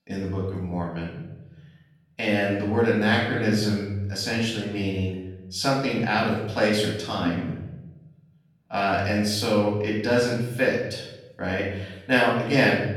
in the Book of Mormon. And the word anachronism essentially meaning something out of place or time. Mm-hmm. Uh, and so it doesn't fit right now. Again,